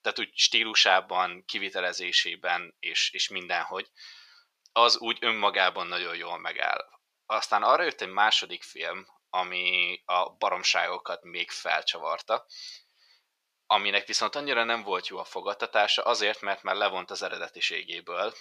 Tehát úgy stílusában, kivitelezésében és, és mindenhogy. Az úgy önmagában nagyon jól megáll. Aztán arra jött egy második film, ami a baromságokat még felcsavarta, Aminek viszont annyira nem volt jó a fogadtatása, azért mert már levont az eredetiségéből,